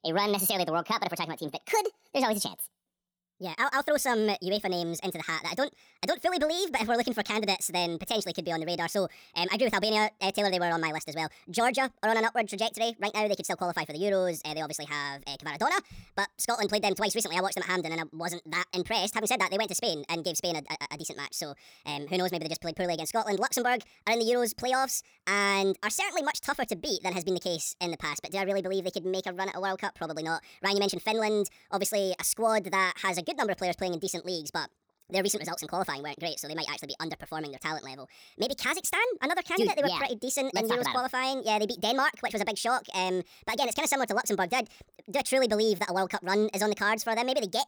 a run necessarily at the World Cup, but if we're talking about teams that could, there's always a chance. Yeah, I'll I'll throw some UEFA names into the hat that I don't. I don't fully believe, but if we're looking for candidates, then potentially could be on the radar. So um, I agree with Albania. Uh, Taylor, they were on my list as well. Georgia are on an upward trajectory right now. They could still qualify for the Euros. Uh, they obviously have uh, Cavaradonna, but Scotland played them twice recently. I watched them at Hampden and I wasn't that impressed. Having said that, they went to Spain and gave Spain a, a, a decent match. So um, who knows? Maybe they just played poorly against Scotland. Luxembourg are in the Euros playoffs. And are certainly much tougher to beat than has been the case in the past. But do I really believe they could make a run at a World Cup? Probably not. Ryan, you mentioned Finland. Obviously, a squad that has a good number of players playing in decent leagues, but their recent results in qualifying weren't great. So they might actually be underperforming their talent level. Maybe Kazakhstan, another candidate. Dude, they were yeah. pretty decent Let's in Euros qualifying. It. Yeah, they beat Denmark, which was a big shock. Um, but again, it's kind of similar to Luxembourg did. Do I truly believe that a World Cup run is on the cards for them? Maybe they get